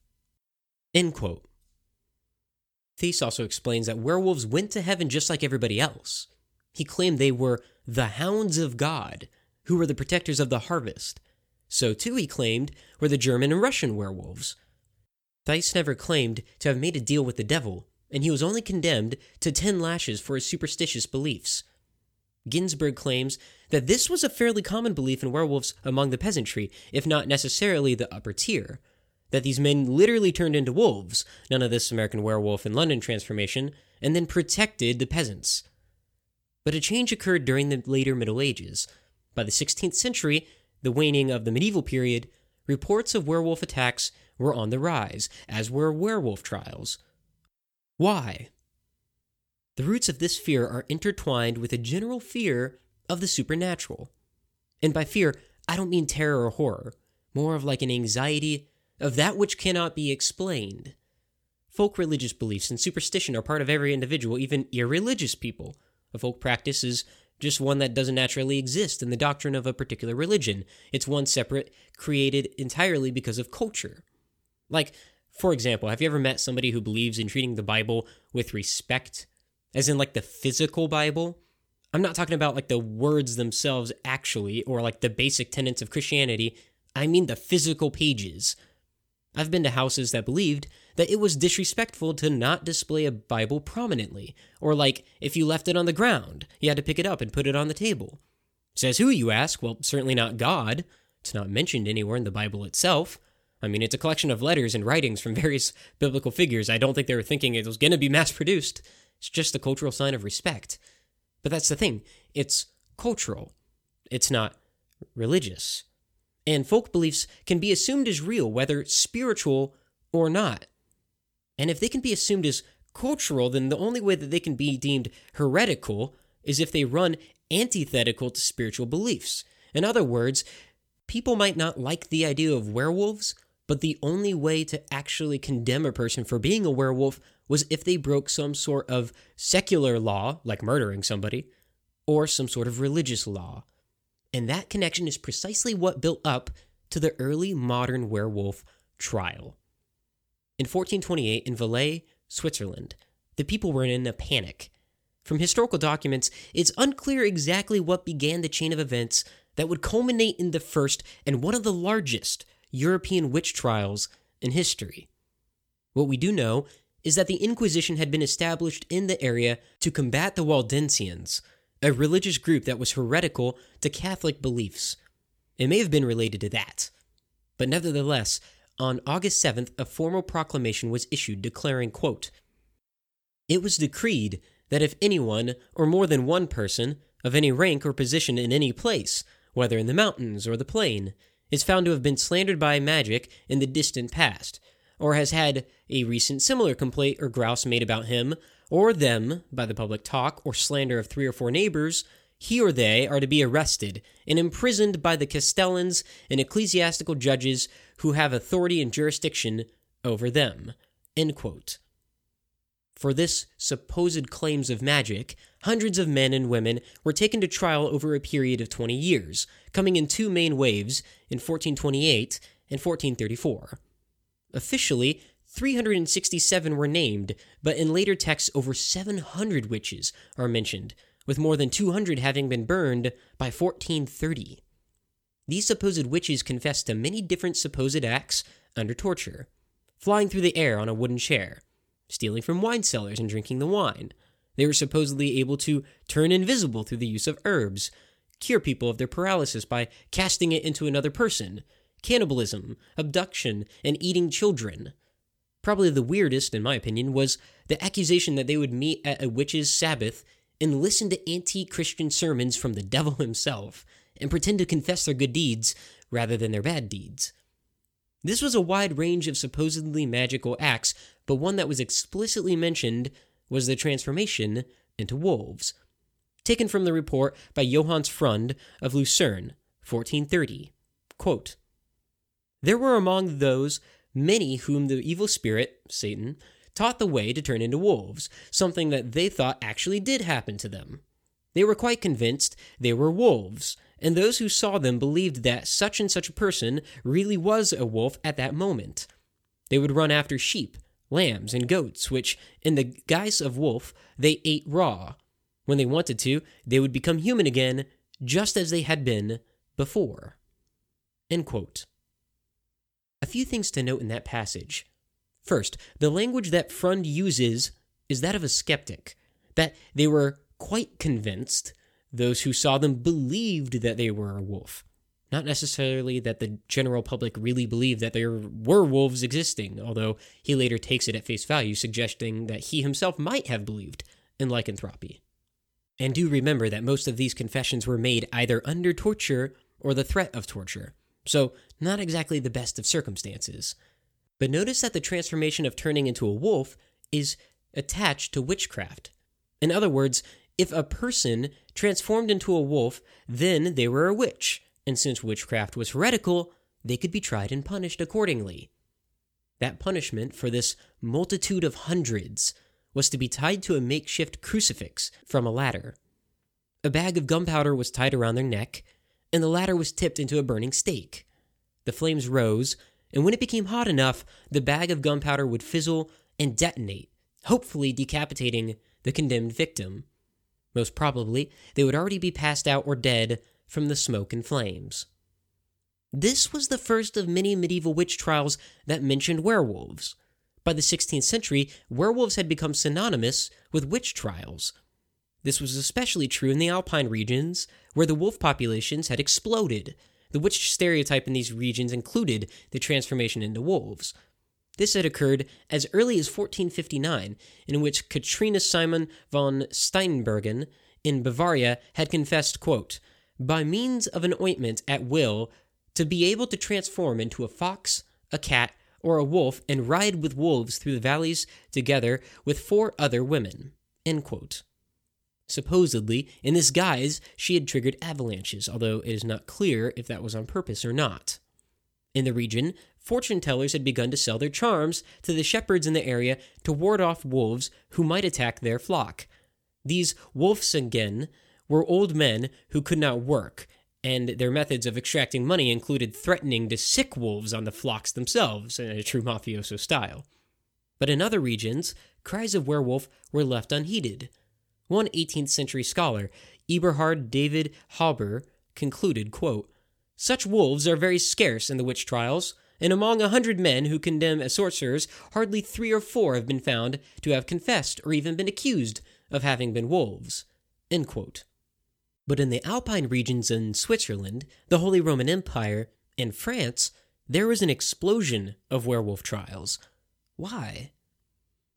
End quote. Theis also explains that werewolves went to heaven just like everybody else. He claimed they were the hounds of God, who were the protectors of the harvest. So, too, he claimed, were the German and Russian werewolves. Theiss never claimed to have made a deal with the devil. And he was only condemned to ten lashes for his superstitious beliefs. Ginsberg claims that this was a fairly common belief in werewolves among the peasantry, if not necessarily the upper tier. That these men literally turned into wolves—none of this American werewolf in London transformation—and then protected the peasants. But a change occurred during the later Middle Ages. By the 16th century, the waning of the medieval period, reports of werewolf attacks were on the rise, as were werewolf trials. Why? The roots of this fear are intertwined with a general fear of the supernatural. And by fear, I don't mean terror or horror, more of like an anxiety of that which cannot be explained. Folk religious beliefs and superstition are part of every individual, even irreligious people. A folk practice is just one that doesn't naturally exist in the doctrine of a particular religion, it's one separate, created entirely because of culture. Like, for example, have you ever met somebody who believes in treating the Bible with respect? As in, like, the physical Bible? I'm not talking about, like, the words themselves, actually, or, like, the basic tenets of Christianity. I mean, the physical pages. I've been to houses that believed that it was disrespectful to not display a Bible prominently, or, like, if you left it on the ground, you had to pick it up and put it on the table. Says who, you ask? Well, certainly not God. It's not mentioned anywhere in the Bible itself. I mean, it's a collection of letters and writings from various biblical figures. I don't think they were thinking it was going to be mass produced. It's just a cultural sign of respect. But that's the thing it's cultural, it's not religious. And folk beliefs can be assumed as real, whether spiritual or not. And if they can be assumed as cultural, then the only way that they can be deemed heretical is if they run antithetical to spiritual beliefs. In other words, people might not like the idea of werewolves. But the only way to actually condemn a person for being a werewolf was if they broke some sort of secular law, like murdering somebody, or some sort of religious law. And that connection is precisely what built up to the early modern werewolf trial. In 1428, in Valais, Switzerland, the people were in a panic. From historical documents, it's unclear exactly what began the chain of events that would culminate in the first and one of the largest. European witch trials in history. What we do know is that the Inquisition had been established in the area to combat the Waldensians, a religious group that was heretical to Catholic beliefs. It may have been related to that. But nevertheless, on August 7th, a formal proclamation was issued declaring It was decreed that if anyone or more than one person of any rank or position in any place, whether in the mountains or the plain, is found to have been slandered by magic in the distant past, or has had a recent similar complaint or grouse made about him, or them by the public talk or slander of three or four neighbors, he or they are to be arrested and imprisoned by the castellans and ecclesiastical judges who have authority and jurisdiction over them. End quote. For this supposed claims of magic, Hundreds of men and women were taken to trial over a period of 20 years, coming in two main waves in 1428 and 1434. Officially, 367 were named, but in later texts, over 700 witches are mentioned, with more than 200 having been burned by 1430. These supposed witches confessed to many different supposed acts under torture flying through the air on a wooden chair, stealing from wine cellars and drinking the wine. They were supposedly able to turn invisible through the use of herbs, cure people of their paralysis by casting it into another person, cannibalism, abduction, and eating children. Probably the weirdest, in my opinion, was the accusation that they would meet at a witch's Sabbath and listen to anti Christian sermons from the devil himself, and pretend to confess their good deeds rather than their bad deeds. This was a wide range of supposedly magical acts, but one that was explicitly mentioned. Was the transformation into wolves? Taken from the report by Johannes Frund of Lucerne, 1430. Quote There were among those many whom the evil spirit, Satan, taught the way to turn into wolves, something that they thought actually did happen to them. They were quite convinced they were wolves, and those who saw them believed that such and such a person really was a wolf at that moment. They would run after sheep. Lambs and goats, which, in the guise of wolf, they ate raw. When they wanted to, they would become human again, just as they had been before. End quote. A few things to note in that passage. First, the language that Frund uses is that of a skeptic, that they were quite convinced those who saw them believed that they were a wolf. Not necessarily that the general public really believed that there were wolves existing, although he later takes it at face value, suggesting that he himself might have believed in lycanthropy. And do remember that most of these confessions were made either under torture or the threat of torture, so not exactly the best of circumstances. But notice that the transformation of turning into a wolf is attached to witchcraft. In other words, if a person transformed into a wolf, then they were a witch. And since witchcraft was heretical, they could be tried and punished accordingly. That punishment for this multitude of hundreds was to be tied to a makeshift crucifix from a ladder. A bag of gunpowder was tied around their neck, and the ladder was tipped into a burning stake. The flames rose, and when it became hot enough, the bag of gunpowder would fizzle and detonate, hopefully decapitating the condemned victim. Most probably, they would already be passed out or dead. From the smoke and flames. This was the first of many medieval witch trials that mentioned werewolves. By the 16th century, werewolves had become synonymous with witch trials. This was especially true in the Alpine regions, where the wolf populations had exploded. The witch stereotype in these regions included the transformation into wolves. This had occurred as early as 1459, in which Katrina Simon von Steinbergen in Bavaria had confessed, quote, by means of an ointment at will, to be able to transform into a fox, a cat, or a wolf, and ride with wolves through the valleys together with four other women, supposedly in this guise, she had triggered avalanches, although it is not clear if that was on purpose or not, in the region, fortune-tellers had begun to sell their charms to the shepherds in the area to ward off wolves who might attack their flock. These wolf. Were old men who could not work, and their methods of extracting money included threatening to sick wolves on the flocks themselves in a true mafioso style. But in other regions, cries of werewolf were left unheeded. One 18th century scholar, Eberhard David Hauber, concluded, quote, Such wolves are very scarce in the witch trials, and among a hundred men who condemn as sorcerers, hardly three or four have been found to have confessed or even been accused of having been wolves. End quote. But in the Alpine regions in Switzerland, the Holy Roman Empire, and France, there was an explosion of werewolf trials. Why?